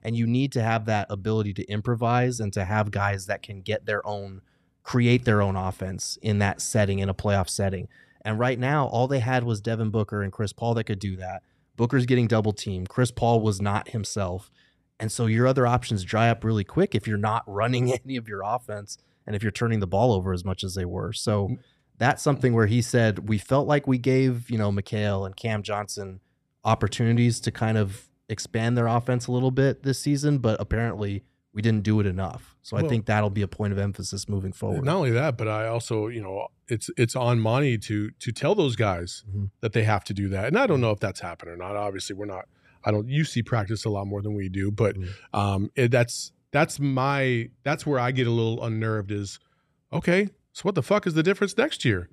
and you need to have that ability to improvise and to have guys that can get their own create their own offense in that setting in a playoff setting and right now all they had was Devin Booker and Chris Paul that could do that Booker's getting double teamed Chris Paul was not himself and so your other options dry up really quick if you're not running any of your offense and if you're turning the ball over as much as they were so that's something where he said we felt like we gave you know Mikhail and Cam Johnson opportunities to kind of expand their offense a little bit this season but apparently we didn't do it enough so well, I think that'll be a point of emphasis moving forward not only that but I also you know it's it's on money to to tell those guys mm-hmm. that they have to do that and I don't know if that's happened or not obviously we're not I don't you see practice a lot more than we do but mm-hmm. um, that's that's my that's where I get a little unnerved is okay. So what the fuck is the difference next year?